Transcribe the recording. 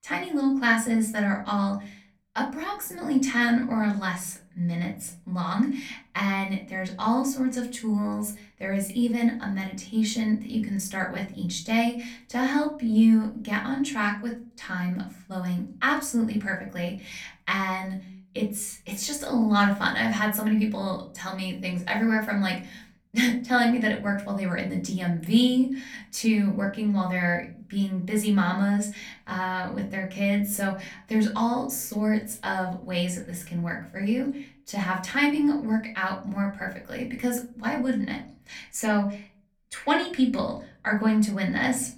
tiny little classes that are all approximately 10 or less minutes long and there's all sorts of tools there is even a meditation that you can start with each day to help you get on track with time flowing absolutely perfectly and it's it's just a lot of fun i've had so many people tell me things everywhere from like Telling me that it worked while they were in the DMV to working while they're being busy mamas uh, with their kids. So there's all sorts of ways that this can work for you to have timing work out more perfectly because why wouldn't it? So 20 people are going to win this